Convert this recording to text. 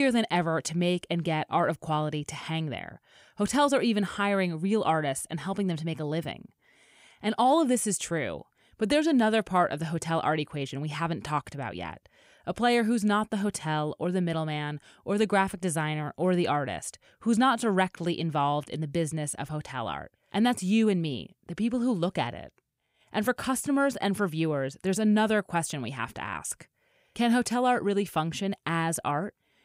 than ever to make and get art of quality to hang there. Hotels are even hiring real artists and helping them to make a living. And all of this is true. But there's another part of the hotel art equation we haven't talked about yet. A player who's not the hotel or the middleman or the graphic designer or the artist, who's not directly involved in the business of hotel art. And that's you and me, the people who look at it. And for customers and for viewers, there's another question we have to ask. Can hotel art really function as art?